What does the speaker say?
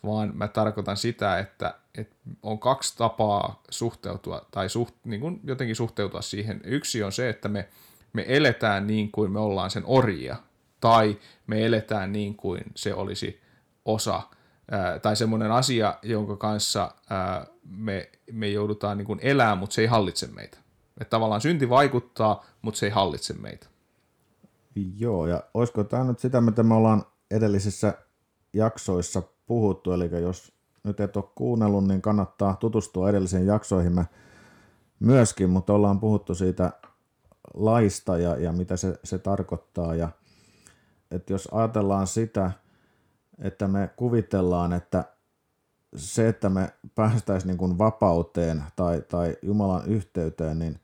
vaan mä tarkoitan sitä, että, että on kaksi tapaa suhteutua tai suht, niin jotenkin suhteutua siihen. Yksi on se, että me me eletään niin kuin me ollaan sen orjia tai me eletään niin kuin se olisi osa tai semmoinen asia, jonka kanssa me joudutaan elämään, mutta se ei hallitse meitä. Että tavallaan synti vaikuttaa, mutta se ei hallitse meitä. Joo ja olisiko tämä nyt sitä, mitä me ollaan edellisissä jaksoissa puhuttu, eli jos nyt et ole kuunnellut, niin kannattaa tutustua edellisiin jaksoihin Mä myöskin, mutta ollaan puhuttu siitä Laista ja, ja mitä se, se tarkoittaa. Ja, jos ajatellaan sitä, että me kuvitellaan, että se, että me päästäisiin niin kuin vapauteen tai, tai Jumalan yhteyteen, niin